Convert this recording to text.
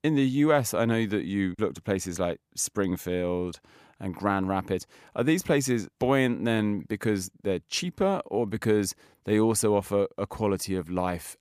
in the US, I know that you look to places like Springfield and Grand Rapids. Are these places buoyant then because they're cheaper or because they also offer a quality of life